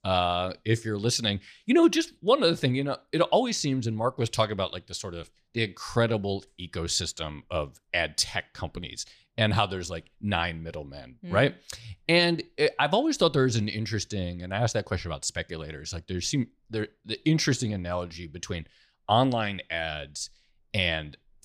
uh if you're listening you know just one other thing you know it always seems and mark was talking about like the sort of the incredible ecosystem of ad tech companies and how there's like nine middlemen mm-hmm. right and it, i've always thought there's an interesting and i asked that question about speculators like there's seem there the interesting analogy between online ads and